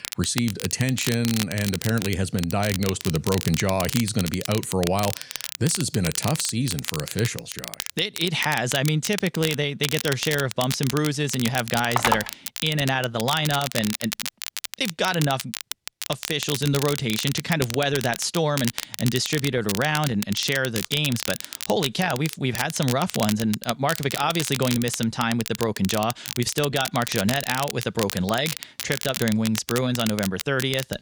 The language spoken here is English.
received attention and apparently has been diagnosed with a broken jaw he's going to be out for a while this has been a tough season for officials Josh it, it has i mean typically they they get their share of bumps and bruises and you have guys that are in and out of the lineup and, and they've got enough officials in the rotation to kind of weather that storm and, and distribute it around and, and share the games. But holy cow, we've, we've had some rough ones and uh, Markovic obviously going to miss some time with the broken jaw. We've still got Mark Jonette out with a broken leg, tripped up during Wings Bruins on November 30th. Uh,